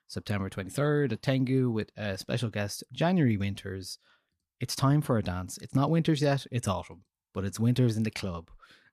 September 23rd at Tengu with a special guest January winters it's time for a dance it's not winters yet it's autumn but it's winters in the club